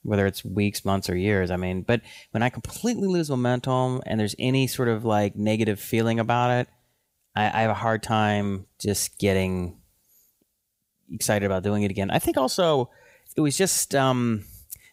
Whether it's weeks, months, or years—I mean—but when I completely lose momentum and there's any sort of like negative feeling about it, I, I have a hard time just getting excited about doing it again. I think also it was just um,